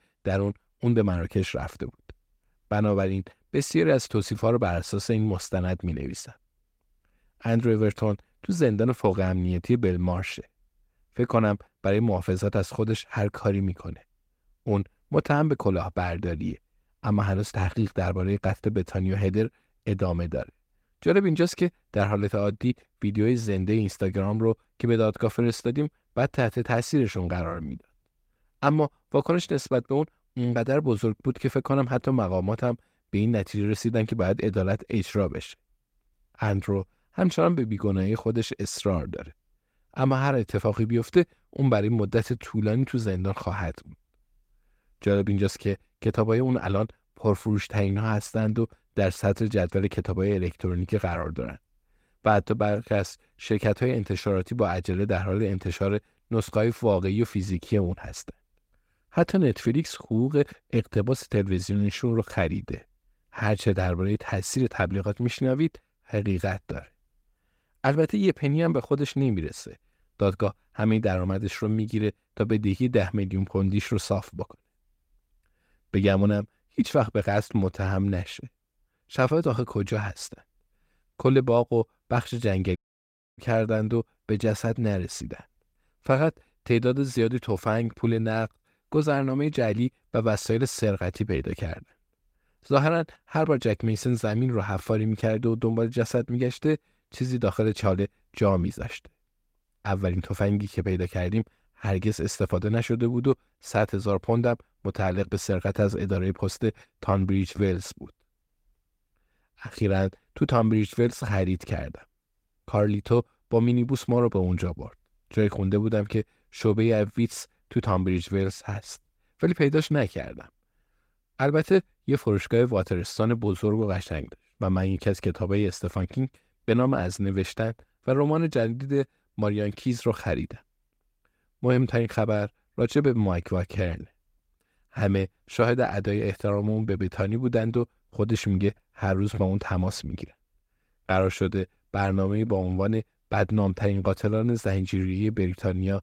در اون اون به مراکش رفته بود بنابراین بسیاری از توصیف ها رو بر اساس این مستند می اندرو ورتون تو زندان فوق امنیتی بلمارشه فکر کنم برای محافظت از خودش هر کاری می کنه. اون متهم به کلاه برداریه اما هنوز تحقیق درباره قتل بتانی هدر ادامه داره جالب اینجاست که در حالت عادی ویدیوی زنده اینستاگرام رو که به دادگاه فرستادیم بعد تحت تاثیرشون قرار میداد اما واکنش نسبت به اون, اون در بزرگ بود که فکر کنم حتی مقامات هم به این نتیجه رسیدن که باید عدالت اجرا بشه اندرو همچنان به بیگناهی خودش اصرار داره اما هر اتفاقی بیفته اون برای مدت طولانی تو زندان خواهد بود جالب اینجاست که کتابای اون الان پرفروش ها هستند و در سطر جدول کتاب های الکترونیکی قرار دارن و حتی برخی از شرکت های انتشاراتی با عجله در حال انتشار نسخه‌های واقعی و فیزیکی اون هستند حتی نتفلیکس حقوق اقتباس تلویزیونیشون رو خریده هرچه درباره تاثیر تبلیغات میشنوید حقیقت داره البته یه پنی هم به خودش نمیرسه دادگاه همه درآمدش رو میگیره تا به دهی ده میلیون پوندیش رو صاف بکنه بگمونم هیچ وقت به قصد متهم نشه شفاید آخه کجا هستن؟ کل باغ و بخش جنگلی زیرور کردند و به جسد نرسیدند. فقط تعداد زیادی تفنگ پول نقد، گذرنامه جلی و وسایل سرقتی پیدا کردند. ظاهرا هر بار جک میسن زمین رو حفاری میکرد و دنبال جسد میگشته چیزی داخل چاله جا میذاشت. اولین تفنگی که پیدا کردیم هرگز استفاده نشده بود و 100 هزار پوندم متعلق به سرقت از اداره پست تانبریج ولز بود. اخیرا تو تامبریج ولز خرید کردم کارلیتو با مینیبوس ما رو به اونجا برد جایی خونده بودم که شعبه ویتس تو تامبریج ولز هست ولی پیداش نکردم البته یه فروشگاه واترستان بزرگ و قشنگ داشت و من یکی از کتابهای استفان کینگ به نام از نوشتن و رمان جدید ماریان کیز رو خریدم مهمترین خبر راجع به مایک واکرن همه شاهد ادای احترامون به بتانی بودند و خودش میگه هر روز با اون تماس میگیره قرار شده برنامه با عنوان بدنامترین قاتلان زنجیری بریتانیا